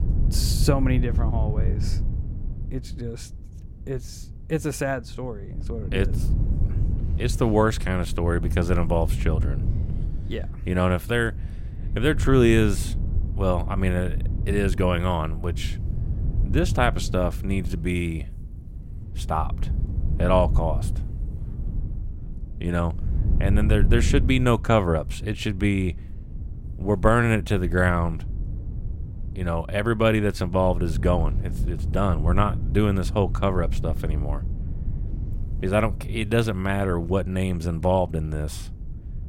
so many different hallways it's just it's it's a sad story it's what it it's, is it's the worst kind of story because it involves children yeah you know and if they're if there truly is, well, I mean, it, it is going on. Which this type of stuff needs to be stopped at all cost, you know. And then there there should be no cover-ups. It should be we're burning it to the ground. You know, everybody that's involved is going. It's it's done. We're not doing this whole cover-up stuff anymore. Because I don't. It doesn't matter what names involved in this.